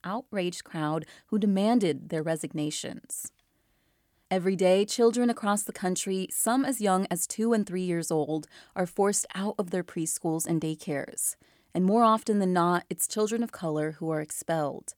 outraged crowd who demanded their resignations. Every day, children across the country, some as young as two and three years old, are forced out of their preschools and daycares. And more often than not, it's children of color who are expelled.